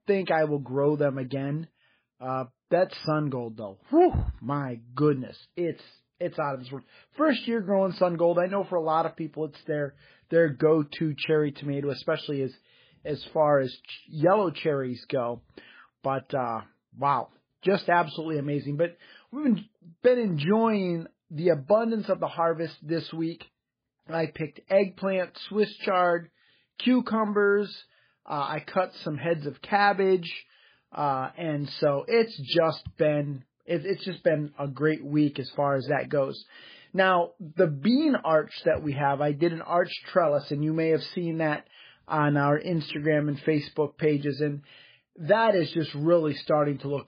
think I will grow them again. Uh, that's sun gold, though. Whew, my goodness. It's. It's out of this world. First year growing Sun Gold. I know for a lot of people it's their their go to cherry tomato, especially as as far as ch- yellow cherries go. But uh, wow, just absolutely amazing. But we've been, been enjoying the abundance of the harvest this week. I picked eggplant, Swiss chard, cucumbers. Uh, I cut some heads of cabbage. Uh, and so it's just been it's just been a great week as far as that goes now the bean arch that we have i did an arch trellis and you may have seen that on our instagram and facebook pages and that is just really starting to look